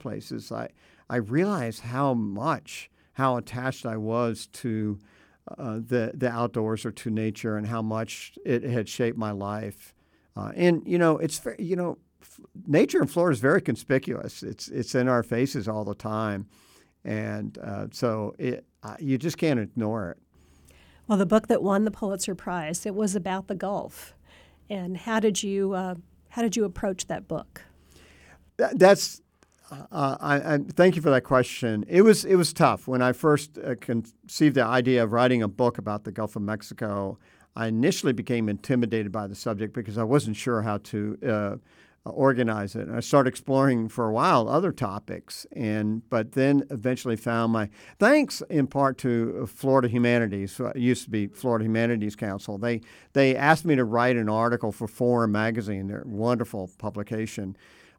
places, I, I realized how much, how attached I was to uh, the the outdoors or to nature and how much it had shaped my life. Uh, and you know it's you know, Nature and flora is very conspicuous. It's it's in our faces all the time, and uh, so it uh, you just can't ignore it. Well, the book that won the Pulitzer Prize it was about the Gulf, and how did you uh, how did you approach that book? That, that's, uh, I, I thank you for that question. It was it was tough when I first uh, conceived the idea of writing a book about the Gulf of Mexico. I initially became intimidated by the subject because I wasn't sure how to. Uh, organize it. And I started exploring for a while other topics. And but then eventually found my thanks in part to Florida Humanities. So it used to be Florida Humanities Council. They they asked me to write an article for Forum magazine, their wonderful publication